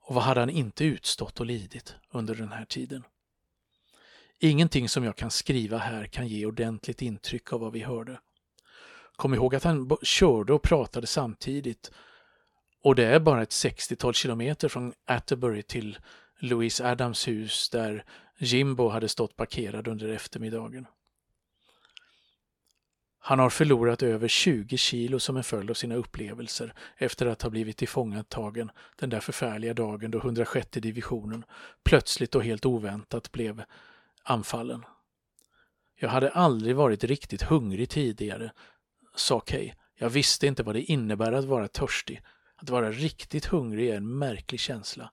Och vad hade han inte utstått och lidit under den här tiden? Ingenting som jag kan skriva här kan ge ordentligt intryck av vad vi hörde. Kom ihåg att han körde och pratade samtidigt. Och det är bara ett 60-tal kilometer från Atterbury till Louise Adams hus där Jimbo hade stått parkerad under eftermiddagen. Han har förlorat över 20 kilo som en följd av sina upplevelser efter att ha blivit tillfångatagen den där förfärliga dagen då 106 divisionen plötsligt och helt oväntat blev anfallen. Jag hade aldrig varit riktigt hungrig tidigare, sa Kay. Jag visste inte vad det innebär att vara törstig. Att vara riktigt hungrig är en märklig känsla.